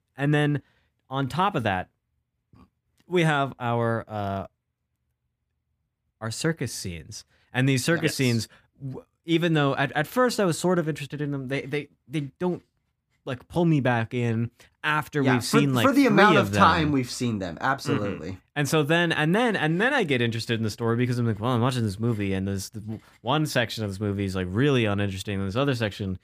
And then, on top of that, we have our uh, our circus scenes, and these circus nice. scenes. W- even though at at first I was sort of interested in them, they, they, they don't like pull me back in after yeah, we've for, seen like for the three amount of, of time them. we've seen them, absolutely. Mm-hmm. And so then and then and then I get interested in the story because I'm like, well, I'm watching this movie, and this the, one section of this movie is like really uninteresting, and this other section